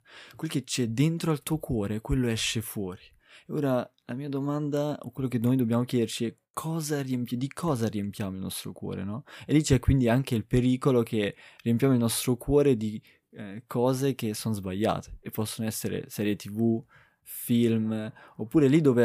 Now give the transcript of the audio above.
quel che c'è dentro al tuo cuore, quello esce fuori. E ora la mia domanda, o quello che noi dobbiamo chiederci è: cosa riempi- di cosa riempiamo il nostro cuore? No? E lì c'è quindi anche il pericolo che riempiamo il nostro cuore di eh, cose che sono sbagliate e possono essere serie TV. Film oppure lì dove